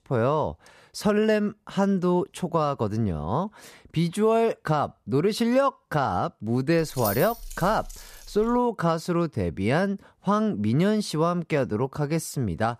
설렘 한도 초과하거든요 비주얼 갑 노래 실력 갑 무대 소화력 갑! 솔로 가수로 데뷔한 황민현씨와 함께 하도록 하겠습니다